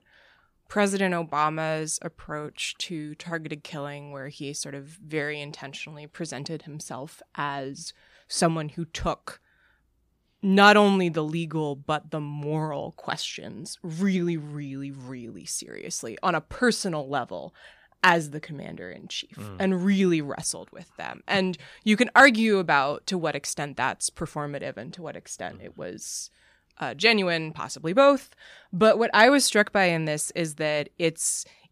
President Obama's approach to targeted killing, where he sort of very intentionally presented himself as someone who took not only the legal but the moral questions really really really seriously on a personal level as the commander in chief mm. and really wrestled with them and you can argue about to what extent that's performative and to what extent mm. it was uh, genuine possibly both but what i was struck by in this is that it's